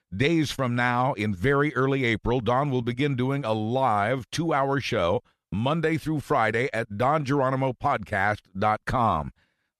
Days from now, in very early April, Don will begin doing a live two hour show Monday through Friday at DonGeronimoPodcast.com.